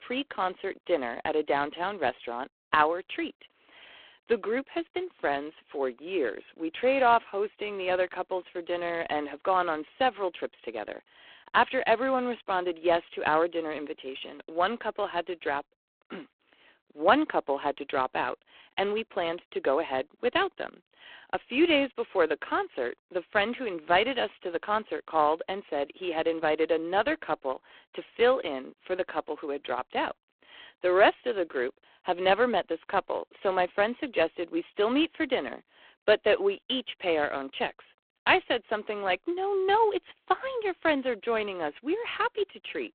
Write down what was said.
pre concert dinner at a downtown restaurant, our treat. The group has been friends for years. We trade off hosting the other couples for dinner and have gone on several trips together. After everyone responded yes to our dinner invitation, one couple had to drop one couple had to drop out and we planned to go ahead without them. A few days before the concert, the friend who invited us to the concert called and said he had invited another couple to fill in for the couple who had dropped out. The rest of the group have never met this couple, so my friend suggested we still meet for dinner, but that we each pay our own checks. I said something like, No, no, it's fine your friends are joining us. We're happy to treat.